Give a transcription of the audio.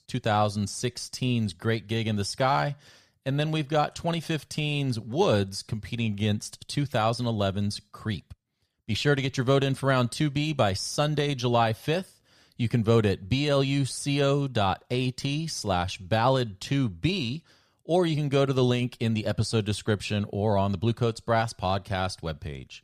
2016's Great Gig in the Sky. And then we've got 2015's Woods competing against 2011's Creep. Be sure to get your vote in for round 2B by Sunday, July 5th. You can vote at bluco.at/slash ballad2b, or you can go to the link in the episode description or on the Bluecoats Brass podcast webpage.